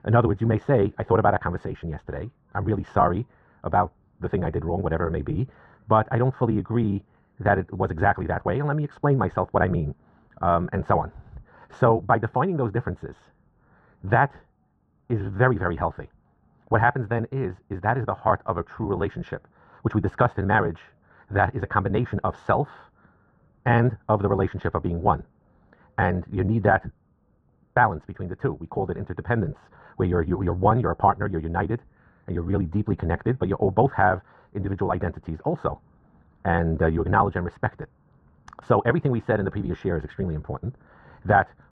In other words, you may say, I thought about our conversation yesterday. I'm really sorry about. The thing I did wrong, whatever it may be, but I don't fully agree that it was exactly that way. And let me explain myself what I mean, um, and so on. So, by defining those differences, that is very, very healthy. What happens then is is that is the heart of a true relationship, which we discussed in marriage. That is a combination of self and of the relationship of being one and you need that balance between the two we called it interdependence where you're, you, you're one you're a partner you're united and you're really deeply connected but you both have individual identities also and uh, you acknowledge and respect it so everything we said in the previous share is extremely important that